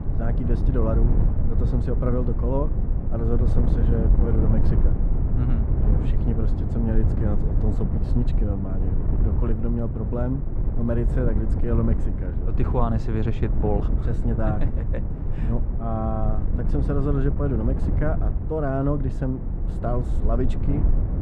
za nějaký 200 dolarů. Za to jsem si opravil to kolo a rozhodl jsem se, že pojedu do Mexika. Mm-hmm. Že všichni prostě, co měli vždycky, o tom jsou písničky normálně. Jo. Kdokoliv, kdo měl problém v Americe, tak vždycky jel do Mexika. Do Tichuány si vyřešit bol. Přesně tak. No a Tak jsem se rozhodl, že pojedu do Mexika a to ráno, když jsem vstal z lavičky